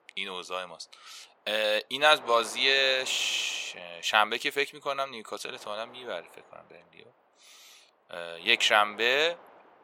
این اوضاع ماست این از بازی شنبه که فکر میکنم نیوکاسل تا میبره فکر کنم به اندیو یک شنبه